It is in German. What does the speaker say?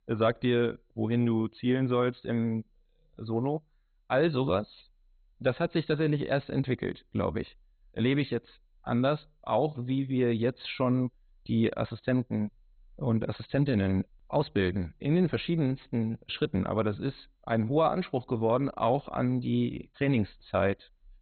sag dir, wohin du zielen sollst im Sono. All sowas. Das hat sich tatsächlich erst entwickelt, glaube ich. Erlebe ich jetzt anders, auch wie wir jetzt schon die Assistenten und Assistentinnen ausbilden in den verschiedensten Schritten, aber das ist ein hoher Anspruch geworden auch an die Trainingszeit